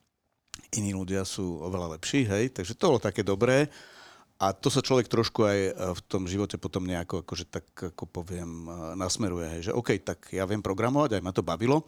iní ľudia sú oveľa lepší, hej, takže to bolo také dobré a to sa človek trošku aj v tom živote potom nejako, akože tak, ako poviem, nasmeruje, hej, že OK, tak ja viem programovať, aj ma to bavilo,